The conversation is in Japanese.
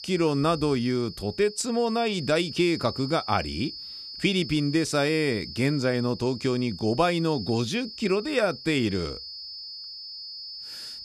キロなどいうとてつもない大計画があり、フィリピンでさえ現在の東京に5倍の50キロでやっている